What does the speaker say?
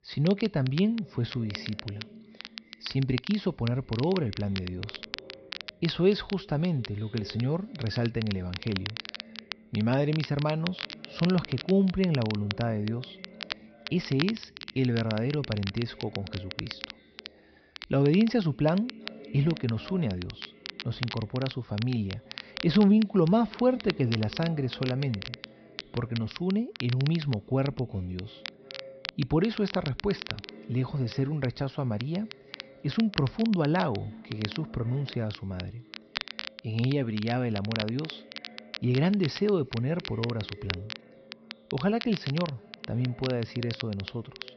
sino que también fue su discípula. Siempre quiso poner por obra el plan de Dios. Eso es justamente lo que el Señor resalta en el Evangelio. Mi madre y mis hermanos son los que cumplen la voluntad de Dios. Ese es el verdadero parentesco con Jesucristo. La obediencia a su plan es lo que nos une a Dios, nos incorpora a su familia. Es un vínculo más fuerte que el de la sangre solamente, porque nos une en un mismo cuerpo con Dios. Y por eso esta respuesta, lejos de ser un rechazo a María, es un profundo halago que Jesús pronuncia a su madre. En ella brillaba el amor a Dios y el gran deseo de poner por obra su plan. Ojalá que el Señor también pueda decir eso de nosotros.